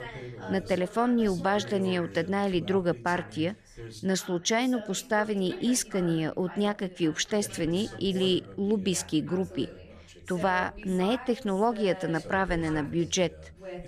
на телефонни обаждания от една или друга партия, на случайно поставени искания от някакви обществени или лубийски групи. Това не е технологията на правене на бюджет.